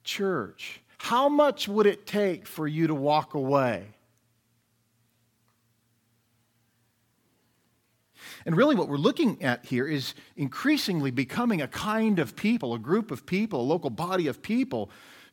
Church, how much would it take for you to walk away? And really, what we're looking at here is increasingly becoming a kind of people, a group of people, a local body of people